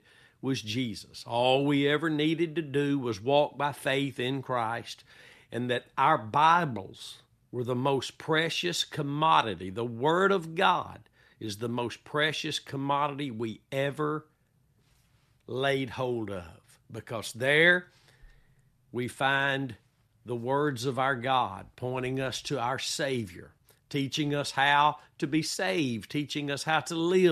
was jesus all we ever needed to do was walk by faith in christ and that our bibles were the most precious commodity the word of god is the most precious commodity we ever laid hold of because there we find the words of our god pointing us to our savior teaching us how to be saved teaching us how to